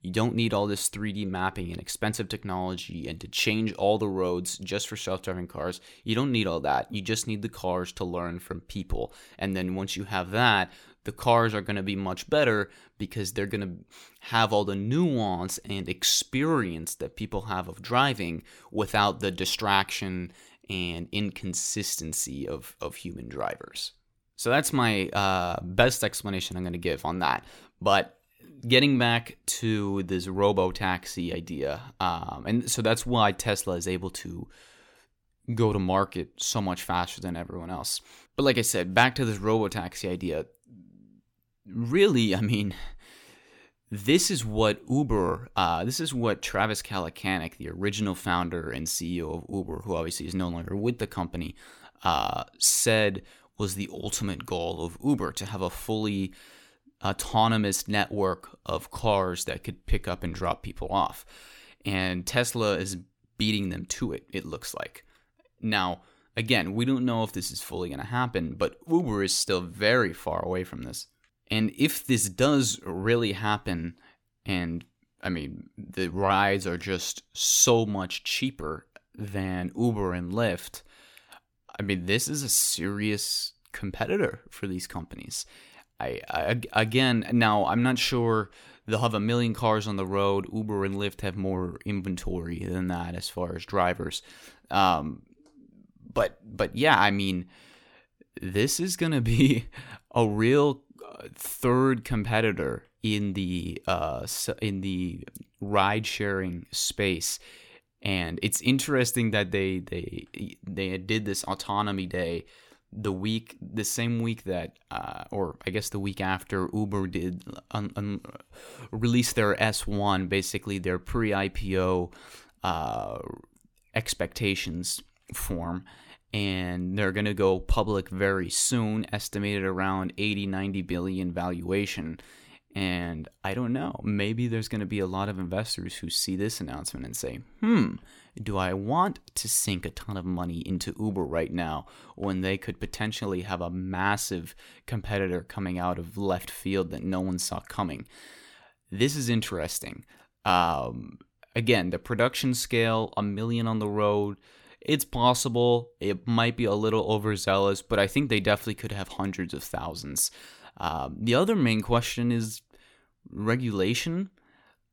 you don't need all this 3D mapping and expensive technology and to change all the roads just for self-driving cars. You don't need all that. You just need the cars to learn from people. And then once you have that, the cars are going to be much better because they're going to have all the nuance and experience that people have of driving without the distraction and inconsistency of, of human drivers. So that's my uh, best explanation I'm going to give on that. But Getting back to this robo taxi idea, um, and so that's why Tesla is able to go to market so much faster than everyone else. But, like I said, back to this robo taxi idea really, I mean, this is what Uber, uh, this is what Travis Calacanic, the original founder and CEO of Uber, who obviously is no longer with the company, uh, said was the ultimate goal of Uber to have a fully Autonomous network of cars that could pick up and drop people off. And Tesla is beating them to it, it looks like. Now, again, we don't know if this is fully going to happen, but Uber is still very far away from this. And if this does really happen, and I mean, the rides are just so much cheaper than Uber and Lyft, I mean, this is a serious competitor for these companies. I, again, now I'm not sure they'll have a million cars on the road Uber and Lyft have more inventory than that as far as drivers um, but but yeah I mean this is gonna be a real third competitor in the uh, in the ride sharing space and it's interesting that they they they did this autonomy day. The week, the same week that, uh, or I guess the week after Uber did un- un- release their S1, basically their pre IPO uh, expectations form, and they're going to go public very soon, estimated around 80, 90 billion valuation. And I don't know, maybe there's going to be a lot of investors who see this announcement and say, hmm. Do I want to sink a ton of money into Uber right now when they could potentially have a massive competitor coming out of left field that no one saw coming? This is interesting. Um, again, the production scale, a million on the road, it's possible. It might be a little overzealous, but I think they definitely could have hundreds of thousands. Uh, the other main question is regulation.